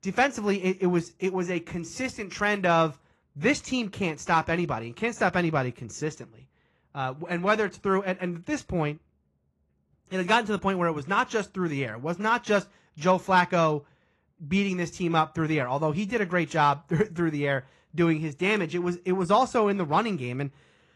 defensively, it, it was it was a consistent trend of this team can't stop anybody and can't stop anybody consistently. Uh, and whether it's through and, and at this point, it had gotten to the point where it was not just through the air. It was not just Joe Flacco, Beating this team up through the air, although he did a great job through the air doing his damage, it was it was also in the running game, and